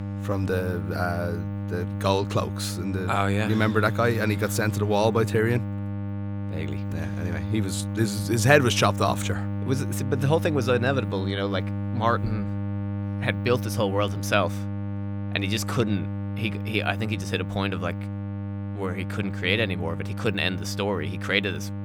from the uh the gold cloaks. And the oh yeah, you remember that guy? And he got sent to the wall by Tyrion. Vaguely, yeah. Anyway, he was his his head was chopped off. Sure. it was. But the whole thing was inevitable. You know, like Martin. Had built this whole world himself, and he just couldn't. He he. I think he just hit a point of like where he couldn't create anymore. But he couldn't end the story. He created this